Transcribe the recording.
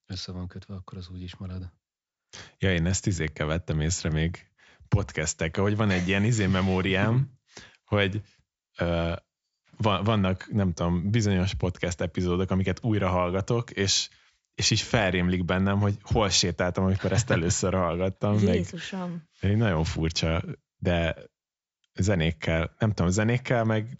össze van kötve, akkor az úgy is marad. Ja, én ezt izékkel vettem észre még podcastek, hogy van egy ilyen izé memóriám, hogy vannak, nem tudom, bizonyos podcast epizódok, amiket újra hallgatok, és és így felrémlik bennem, hogy hol sétáltam, amikor ezt először hallgattam. Jézusom. Meg, nagyon furcsa, de zenékkel, nem tudom, zenékkel, meg